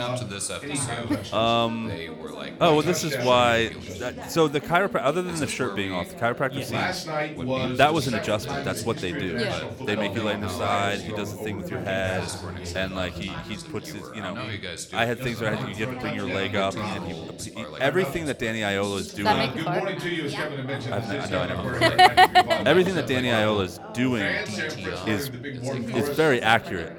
um, oh well, this is why. So the chiropractor, other than the shirt being off, the chiropractor scenes—that was an adjustment. That's what they do. Yeah. They make you lay on your side. He does the thing with your head. And like he, he puts his, you know, I had things where I had you had to bring your leg up, and he, he everything that Danny Iola is doing, Does that make you fart? I've no, I know, I never fart. everything that Danny Iola is doing is mm-hmm. is very accurate,